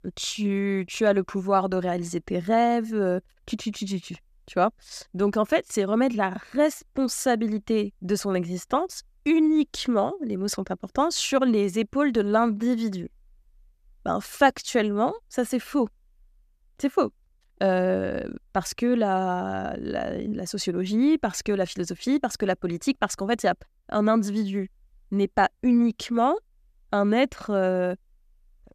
tu, tu as le pouvoir de réaliser tes rêves. Tu, tu, tu, tu, tu, tu, tu, tu vois Donc, en fait, c'est remettre la responsabilité de son existence Uniquement, les mots sont importants, sur les épaules de l'individu. Ben factuellement, ça c'est faux. C'est faux euh, parce que la, la, la sociologie, parce que la philosophie, parce que la politique, parce qu'en fait, y un individu n'est pas uniquement un être euh,